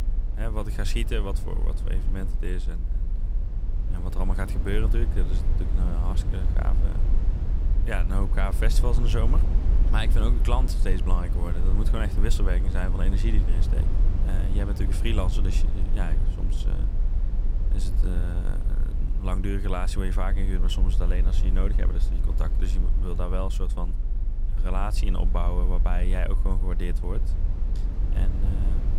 hè, wat ik ga schieten, wat voor, wat voor evenement het is, en, en, en wat er allemaal gaat gebeuren natuurlijk. Dat is natuurlijk een hartstikke gave, ja, een hoop gave festivals in de zomer. Maar ik vind ook de klant steeds belangrijker worden. Dat moet gewoon echt een wisselwerking zijn van de energie die je erin steekt. Uh, je bent natuurlijk een freelancer, dus je, ja, soms uh, is het uh, een langdurige relatie, waar je vaak in huurt maar soms is het alleen als ze je, je nodig hebben, dat dus ze je contacten. Dus je moet, wil daar wel een soort van, een relatie in opbouwen waarbij jij ook gewoon gewaardeerd wordt, en